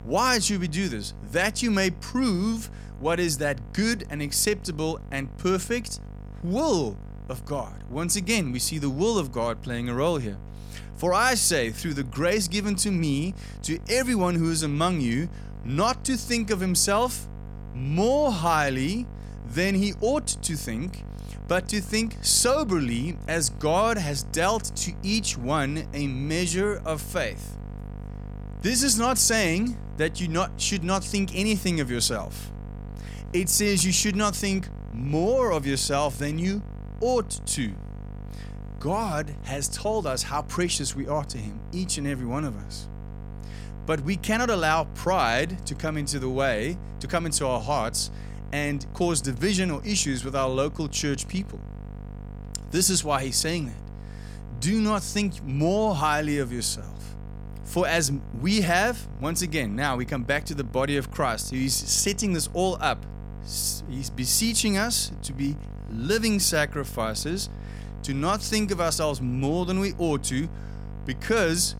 Why should we do this? That you may prove what is that good and acceptable and perfect will of God. Once again, we see the will of God playing a role here. For I say, through the grace given to me, to everyone who is among you, not to think of himself more highly than he ought to think, but to think soberly as God has dealt to each one a measure of faith. This is not saying that you not, should not think anything of yourself. It says you should not think more of yourself than you ought to. God has told us how precious we are to Him, each and every one of us. But we cannot allow pride to come into the way, to come into our hearts, and cause division or issues with our local church people. This is why He's saying that. Do not think more highly of yourself. For as we have, once again, now we come back to the body of Christ. He's setting this all up. He's beseeching us to be living sacrifices. To not think of ourselves more than we ought to, because